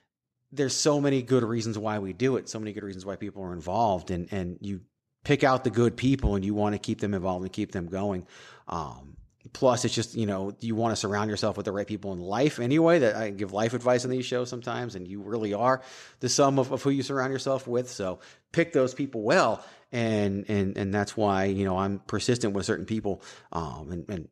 there's so many good reasons why we do it so many good reasons why people are involved and and you pick out the good people and you want to keep them involved and keep them going um, plus it's just you know you want to surround yourself with the right people in life anyway that I give life advice on these shows sometimes and you really are the sum of, of who you surround yourself with so pick those people well and and and that's why you know I'm persistent with certain people um, and and